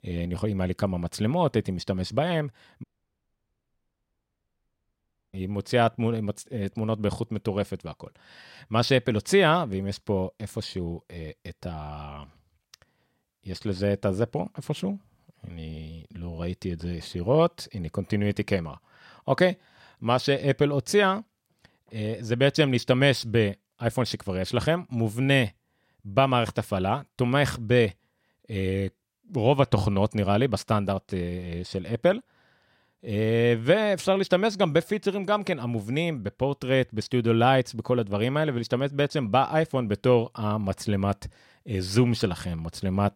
אני יכול... אם היה לי כמה מצלמות הייתי משתמש בהם, היא מוציאה תמונות באיכות מצ... מטורפת והכל. מה שאפל הוציאה, ואם יש פה איפשהו אה, את ה... יש לזה את הזה פה, איפשהו? אני לא ראיתי את זה ישירות, הנה קונטינואטי קיימר. אוקיי, מה שאפל הוציאה, זה בעצם להשתמש באייפון שכבר יש לכם, מובנה במערכת הפעלה, תומך ברוב התוכנות נראה לי, בסטנדרט של אפל, ואפשר להשתמש גם בפיצרים גם כן, המובנים, בפורטרט, בסטודיו לייטס, בכל הדברים האלה, ולהשתמש בעצם באייפון בתור המצלמת זום שלכם,